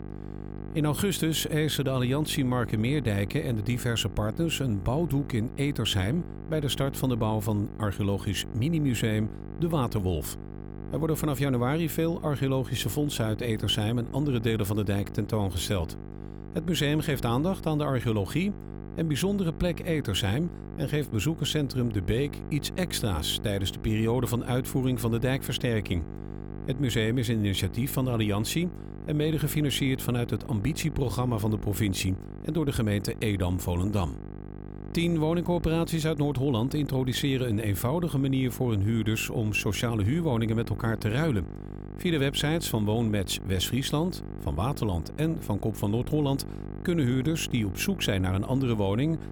In augustus eisen de Alliantie Markenmeerdijken en de diverse partners een bouwdoek in Etersheim bij de start van de bouw van archeologisch mini-museum De Waterwolf. Er worden vanaf januari veel archeologische fondsen uit Etersheim en andere delen van de dijk tentoongesteld. Het museum geeft aandacht aan de archeologie en bijzondere plek Etersheim en geeft bezoekerscentrum De Beek iets extra's tijdens de periode van uitvoering van de dijkversterking. Het museum is een initiatief van de Alliantie. En mede gefinancierd vanuit het ambitieprogramma van de provincie en door de gemeente Edam-Volendam. Tien woningcoöperaties uit Noord-Holland introduceren een eenvoudige manier voor hun huurders om sociale huurwoningen met elkaar te ruilen. Via de websites van Woonmatch West-Friesland, van Waterland en van Kop van Noord-Holland kunnen huurders die op zoek zijn naar een andere woning